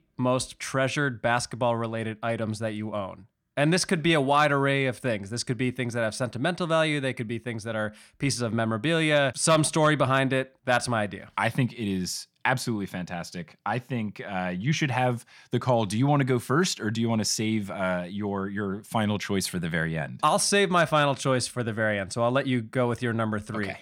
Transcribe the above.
most treasured basketball related items that you own. And this could be a wide array of things. This could be things that have sentimental value. They could be things that are pieces of memorabilia, some story behind it. That's my idea. I think it is. Absolutely fantastic. I think uh, you should have the call. Do you want to go first or do you want to save uh, your, your final choice for the very end? I'll save my final choice for the very end. So I'll let you go with your number three.